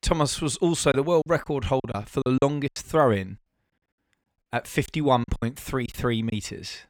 Thomas was also the world record holder for the longest throw in at 51.33 metres.